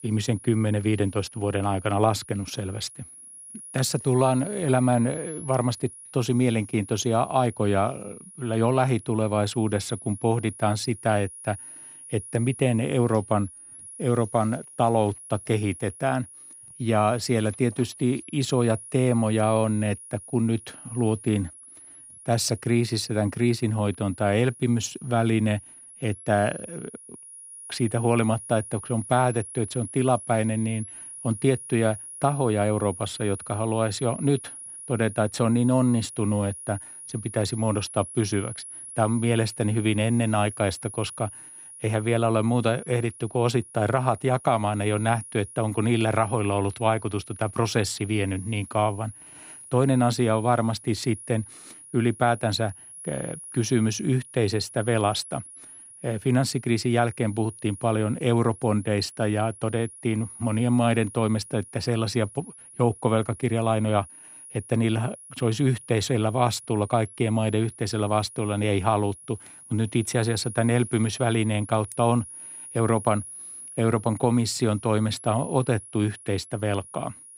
viimeisen 10-15 vuoden aikana laskenut selvästi. Tässä tullaan elämään varmasti tosi mielenkiintoisia aikoja jo lähitulevaisuudessa, kun pohditaan sitä, että, että miten Euroopan, Euroopan, taloutta kehitetään. Ja siellä tietysti isoja teemoja on, että kun nyt luotiin tässä kriisissä tämän kriisinhoitoon tai tämä elpimysväline, että siitä huolimatta, että onko se on päätetty, että se on tilapäinen, niin on tiettyjä Tahoja Euroopassa, jotka haluaisi jo nyt todeta, että se on niin onnistunut, että se pitäisi muodostaa pysyväksi. Tämä on mielestäni hyvin ennenaikaista, koska eihän vielä ole muuta ehditty kuin osittain rahat jakamaan ei jo nähty, että onko niillä rahoilla ollut vaikutusta, tämä prosessi vienyt niin kauan. Toinen asia on varmasti sitten ylipäätänsä kysymys yhteisestä velasta. Finanssikriisin jälkeen puhuttiin paljon europondeista ja todettiin monien maiden toimesta, että sellaisia joukkovelkakirjalainoja, että niillä se olisi yhteisellä vastuulla, kaikkien maiden yhteisellä vastuulla, ei haluttu. Mutta nyt itse asiassa tämän elpymysvälineen kautta on Euroopan, Euroopan komission toimesta on otettu yhteistä velkaa.